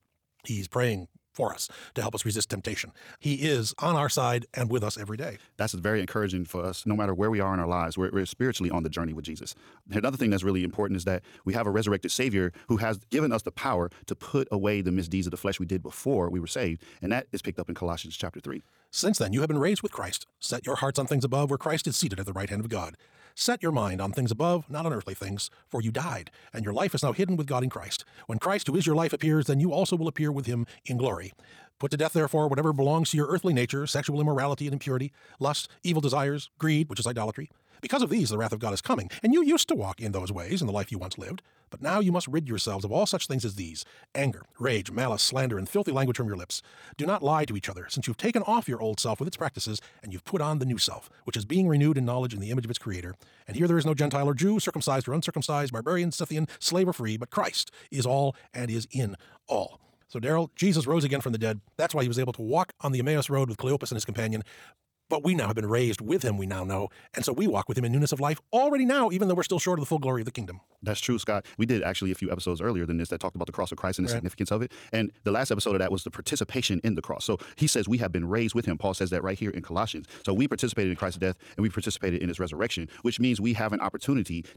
He's praying for us to help us resist temptation. He is on our side and with us every day. That's very encouraging for us, no matter where we are in our lives. We're spiritually on the journey with Jesus. Another thing that's really important is that we have a resurrected Savior who has given us the power to put away the misdeeds of the flesh we did before we were saved. And that is picked up in Colossians chapter 3. Since then, you have been raised with Christ. Set your hearts on things above where Christ is seated at the right hand of God. Set your mind on things above, not on earthly things. For you died, and your life is now hidden with God in Christ. When Christ, who is your life, appears, then you also will appear with him in glory. Put to death, therefore, whatever belongs to your earthly nature sexual immorality and impurity, lust, evil desires, greed, which is idolatry. Because of these, the wrath of God is coming, and you used to walk in those ways in the life you once lived. But now you must rid yourselves of all such things as these anger, rage, malice, slander, and filthy language from your lips. Do not lie to each other, since you have taken off your old self with its practices, and you have put on the new self, which is being renewed in knowledge in the image of its Creator. And here there is no Gentile or Jew, circumcised or uncircumcised, barbarian, Scythian, slave or free, but Christ is all and is in all. So, Daryl, Jesus rose again from the dead. That's why he was able to walk on the Emmaus road with Cleopas and his companion. But we now have been raised with him, we now know. And so we walk with him in newness of life already now, even though we're still short of the full glory of the kingdom. That's true, Scott. We did actually a few episodes earlier than this that talked about the cross of Christ and the right. significance of it. And the last episode of that was the participation in the cross. So he says we have been raised with him. Paul says that right here in Colossians. So we participated in Christ's death and we participated in his resurrection, which means we have an opportunity